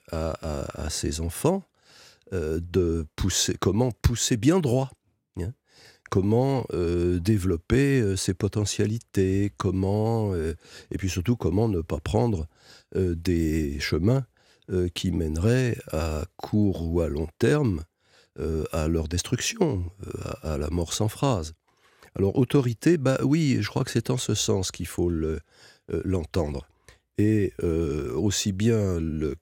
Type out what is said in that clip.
à, à, à ses enfants euh, de pousser comment pousser bien droit, hein, Comment euh, développer euh, ses potentialités, comment, euh, et puis surtout comment ne pas prendre euh, des chemins euh, qui mèneraient à court ou à long terme, euh, à leur destruction, euh, à, à la mort sans phrase. Alors autorité, bah oui, je crois que c'est en ce sens qu'il faut le, euh, l'entendre. Et euh, aussi bien le